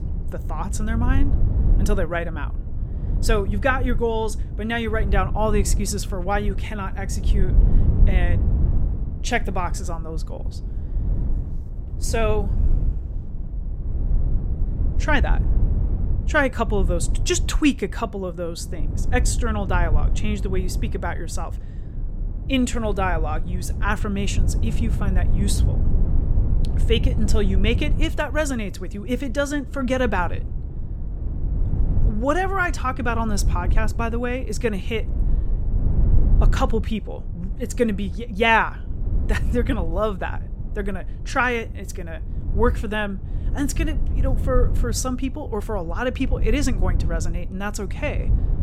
the thoughts in their mind until they write them out so you've got your goals but now you're writing down all the excuses for why you cannot execute and check the boxes on those goals so try that try a couple of those just tweak a couple of those things external dialogue change the way you speak about yourself internal dialogue use affirmations if you find that useful fake it until you make it if that resonates with you if it doesn't forget about it whatever I talk about on this podcast by the way is gonna hit a couple people it's gonna be yeah that they're gonna love that they're gonna try it it's gonna work for them and it's gonna you know for for some people or for a lot of people it isn't going to resonate and that's okay